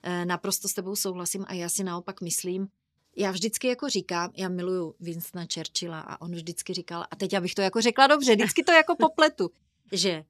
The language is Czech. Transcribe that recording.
naprosto s tebou souhlasím a já si naopak myslím, já vždycky jako říkám, já miluju Vincenta Churchilla a on vždycky říkal, a teď já bych to jako řekla dobře, vždycky to jako popletu, že